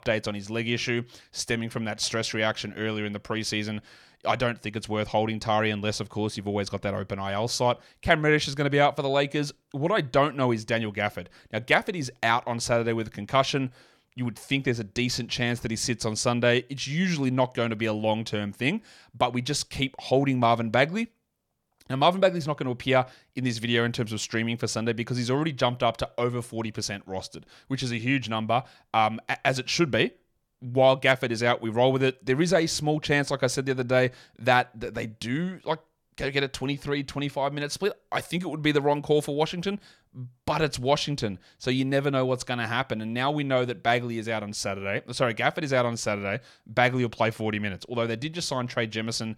on his leg issue, stemming from that stress reaction earlier in the preseason. I don't think it's worth holding Tari, unless, of course, you've always got that open IL slot. Cam Reddish is going to be out for the Lakers. What I don't know is Daniel Gafford. Now, Gafford is out on Saturday with a concussion. You would think there's a decent chance that he sits on Sunday. It's usually not going to be a long-term thing, but we just keep holding Marvin Bagley. Now Marvin Bagley's not going to appear in this video in terms of streaming for Sunday because he's already jumped up to over forty percent rostered, which is a huge number. Um, as it should be, while Gafford is out, we roll with it. There is a small chance, like I said the other day, that they do like. Get a 23, 25 minute split. I think it would be the wrong call for Washington, but it's Washington. So you never know what's going to happen. And now we know that Bagley is out on Saturday. Sorry, Gafford is out on Saturday. Bagley will play 40 minutes. Although they did just sign Trey Jemison